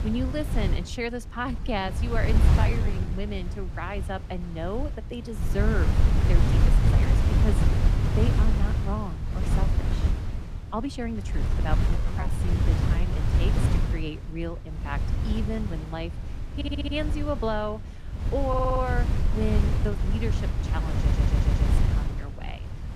When you listen and share this podcast, you are inspiring women to rise up and know that they deserve their deepest desires because they are not wrong or selfish. I'll be sharing the truth about compressing the time it takes to create real impact, even when life hands you a blow or when those leadership challenges come your way.